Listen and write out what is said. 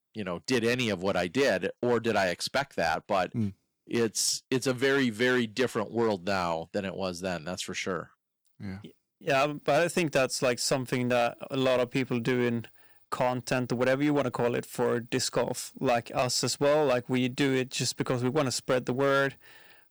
you know, did any of what I did, or did I expect that? But mm. it's it's a very very different world now than it was then. That's for sure. Yeah, yeah. But I think that's like something that a lot of people do in content, or whatever you want to call it, for disc golf, like us as well. Like we do it just because we want to spread the word.